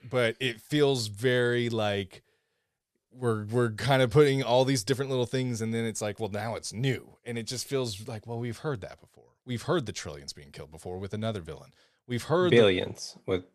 but it feels very like we're we're kind of putting all these different little things, and then it's like, well, now it's new, and it just feels like, well, we've heard that before. We've heard the trillions being killed before with another villain. We've heard billions the, with